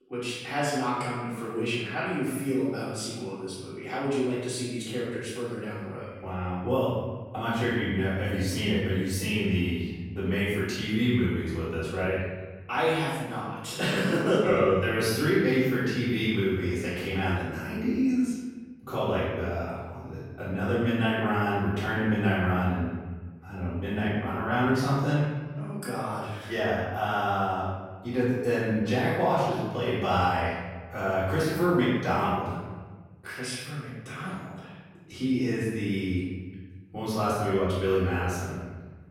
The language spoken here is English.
which has not come to fruition. How do you feel about a sequel to this movie? How would wow. you like to see these characters further down the road? Wow. Well, I'm not sure if you know, have you seen it? But you've seen the the made for TV movies with this, right? I have not. so there was three made for TV movies that came out in the 90s called like uh, what was it? another Midnight Run, Return to Midnight Run, and. I don't know, Midnight Runaround or something. Oh God! Yeah, uh, you know, the, and Jack Wash is played by uh, Christopher McDonald. Christopher McDonald. He is the. When was the last time you watched Billy Madison?